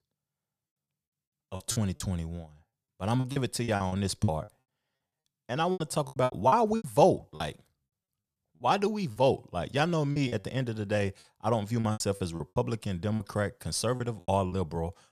of 2021 but I'm going to give it to y'all on this part and I want to talk about why we vote like why do we vote? Like, y'all know me at the end of the day, I don't view myself as Republican, Democrat, Conservative, or Liberal,